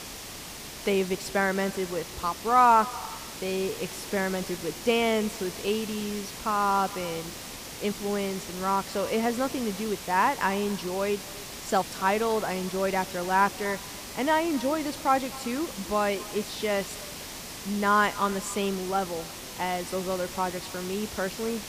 they've experimented with pop rock they experimented with dance, with 80s pop and influence and rock. So it has nothing to do with that. I enjoyed Self Titled. I enjoyed After Laughter. And I enjoy this project too, but it's just not on the same level as those other projects for me personally,